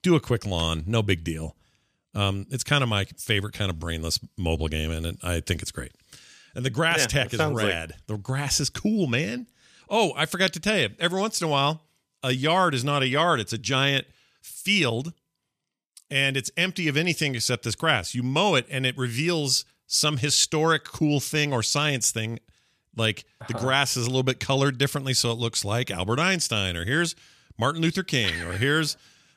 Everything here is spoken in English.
do a quick lawn, no big deal. Um, it's kind of my favorite kind of brainless mobile game, and I think it's great. And the grass yeah, tech is rad. Like- the grass is cool, man. Oh, I forgot to tell you. Every once in a while, a yard is not a yard. It's a giant. Field and it's empty of anything except this grass. You mow it and it reveals some historic cool thing or science thing. Like the grass is a little bit colored differently, so it looks like Albert Einstein, or here's Martin Luther King, or here's,